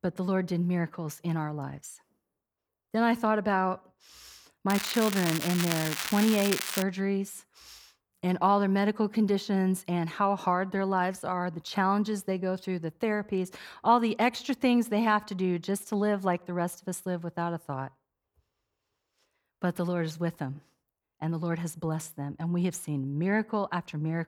but the Lord did miracles in our lives. Then I thought about my children and their 28 surgeries and all their medical conditions and how hard their lives are, the challenges they go through, the therapies, all the extra things they have to do just to live like the rest of us live without a thought. But the Lord is with them and the Lord has blessed them, and we have seen miracle after